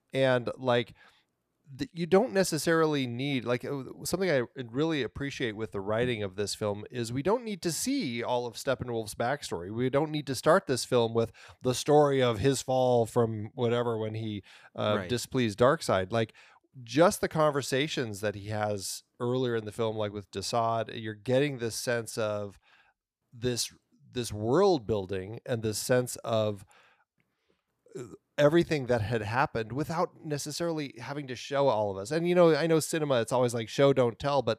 And like, you don't necessarily need like something i really appreciate with the writing of this film is we don't need to see all of steppenwolf's backstory we don't need to start this film with the story of his fall from whatever when he uh, right. displeased Darkseid. like just the conversations that he has earlier in the film like with dessaud you're getting this sense of this this world building and this sense of uh, everything that had happened without necessarily having to show all of us. And you know I know cinema it's always like show don't tell